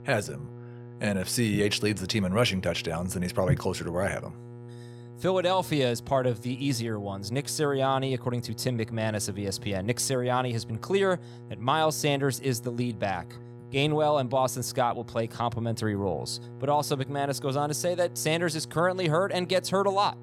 has him and if C E H leads the team in rushing touchdowns, then he's probably closer to where I have him. Philadelphia is part of the easier ones. Nick Sirianni, according to Tim McManus of ESPN, Nick Sirianni has been clear that Miles Sanders is the lead back. Gainwell and Boston Scott will play complementary roles. But also, McManus goes on to say that Sanders is currently hurt and gets hurt a lot.